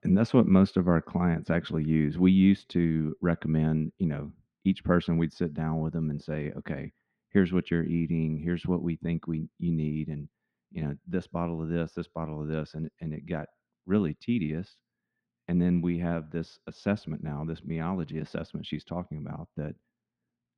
And that's what most of our clients actually use. We used to recommend, you know, each person we'd sit down with them and say, "Okay, here's what you're eating. Here's what we think we you need." And you know, this bottle of this, this bottle of this, and and it got really tedious. And then we have this assessment now, this meology assessment she's talking about that.